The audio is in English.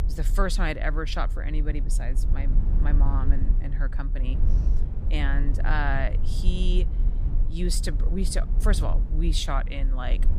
was the first time i'd ever shot for anybody besides my my mom and, and her company and uh he used to we used to first of all we shot in like